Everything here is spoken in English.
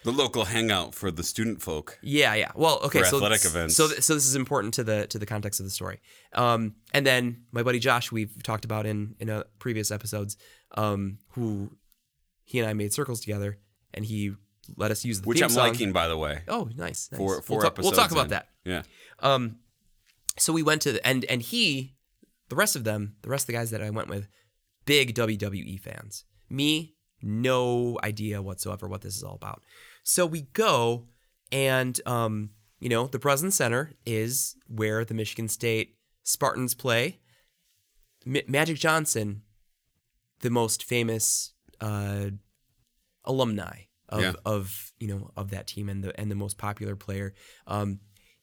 The local hangout for the student folk. Yeah, yeah. Well, okay, for so athletic events. So, th- so this is important to the to the context of the story. Um and then my buddy Josh, we've talked about in in a previous episodes, um, who he and I made circles together and he let us use the Which theme I'm song. liking by the way Oh nice, nice. for four we'll episodes. Talk, we'll talk in. about that. Yeah. Um so we went to the and, and he, the rest of them, the rest of the guys that I went with, big WWE fans. Me, no idea whatsoever what this is all about. So we go and um, you know the present center is where the Michigan State Spartans play M- Magic Johnson the most famous uh, alumni of, yeah. of you know of that team and the and the most popular player um